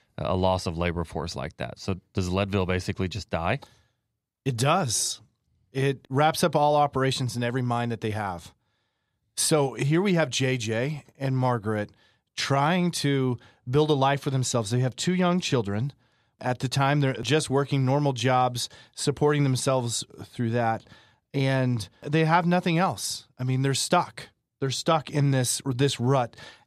a loss of labor force like that. so does leadville basically just die? it does. it wraps up all operations in every mine that they have. so here we have jj and margaret trying to build a life for themselves. they have two young children at the time they're just working normal jobs supporting themselves through that and they have nothing else i mean they're stuck they're stuck in this this rut